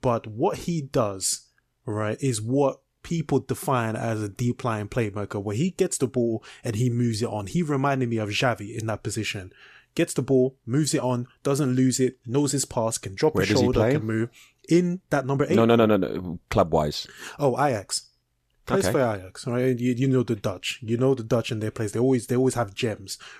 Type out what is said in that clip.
But what he does, right, is what people define as a deep line playmaker where he gets the ball and he moves it on. He reminded me of Xavi in that position. Gets the ball, moves it on, doesn't lose it, knows his pass, can drop a shoulder, can move. In that number eight. No, no, no, no, no. no. Club wise. Oh, Ajax. Plays for Ajax, right? You you know the Dutch. You know the Dutch and their plays. They always they always have gems,